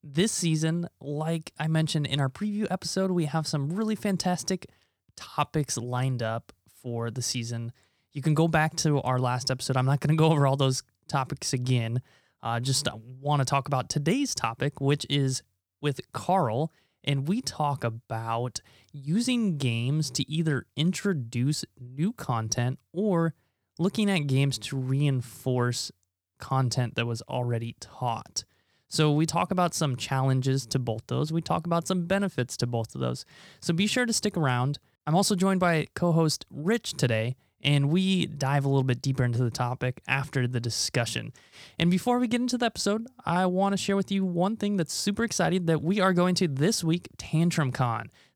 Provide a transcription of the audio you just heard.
this season like i mentioned in our preview episode we have some really fantastic topics lined up for the season you can go back to our last episode i'm not going to go over all those topics again i uh, just want to talk about today's topic which is with carl and we talk about using games to either introduce new content or looking at games to reinforce content that was already taught. So, we talk about some challenges to both those, we talk about some benefits to both of those. So, be sure to stick around. I'm also joined by co host Rich today. And we dive a little bit deeper into the topic after the discussion. And before we get into the episode, I want to share with you one thing that's super excited that we are going to this week TantrumCon.